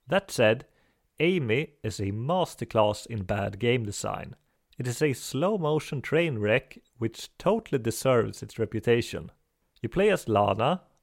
That said, Amy is a masterclass in bad game design. It is a slow motion train wreck, which totally deserves its reputation. You play as Lana,